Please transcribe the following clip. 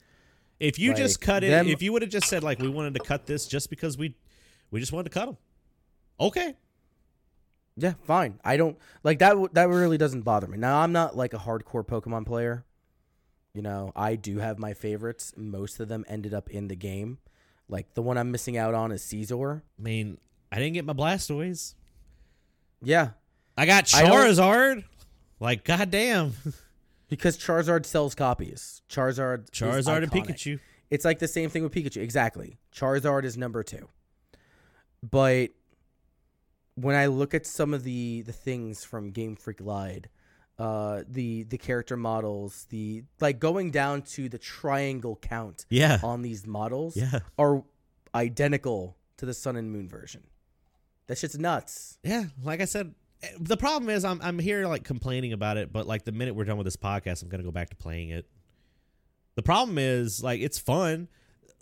if you like, just cut it them, if you would have just said like we wanted to cut this just because we we just wanted to cut them okay yeah fine i don't like that that really doesn't bother me now i'm not like a hardcore pokemon player you know i do have my favorites most of them ended up in the game like the one i'm missing out on is caesar i mean i didn't get my blastoys yeah I got Charizard I like goddamn because Charizard sells copies. Charizard Charizard is and Pikachu. It's like the same thing with Pikachu, exactly. Charizard is number 2. But when I look at some of the, the things from Game Freak lied, uh, the the character models, the like going down to the triangle count yeah. on these models yeah. are identical to the Sun and Moon version. That shit's nuts. Yeah, like I said the problem is I'm I'm here like complaining about it but like the minute we're done with this podcast I'm going to go back to playing it. The problem is like it's fun.